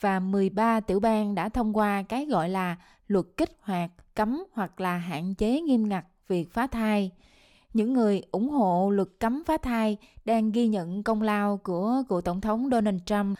13 tiểu bang đã thông qua cái gọi là luật kích hoạt, cấm hoặc là hạn chế nghiêm ngặt việc phá thai. Những người ủng hộ luật cấm phá thai đang ghi nhận công lao của cựu tổng thống Donald Trump